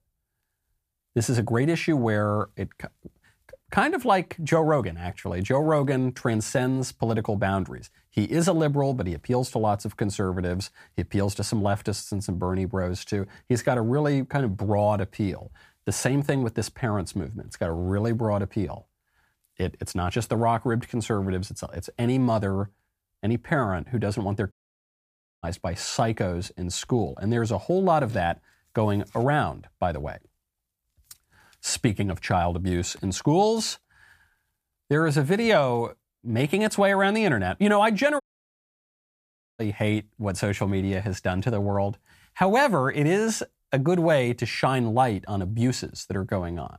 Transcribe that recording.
This is a great issue where it kind of like Joe Rogan, actually. Joe Rogan transcends political boundaries. He is a liberal, but he appeals to lots of conservatives. He appeals to some leftists and some Bernie bros, too. He's got a really kind of broad appeal. The same thing with this parents' movement. It's got a really broad appeal. It, it's not just the rock ribbed conservatives, it's, it's any mother. Any parent who doesn't want their victimized by psychos in school. And there's a whole lot of that going around, by the way. Speaking of child abuse in schools, there is a video making its way around the internet. You know, I generally generally hate what social media has done to the world. However, it is a good way to shine light on abuses that are going